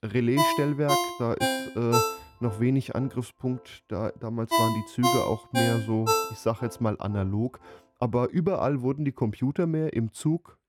Relais-Stellwerk, da ist äh, noch wenig Angriffspunkt. Da, damals waren die Züge auch mehr so, ich sage jetzt mal analog, aber überall wurden die Computer mehr im Zug,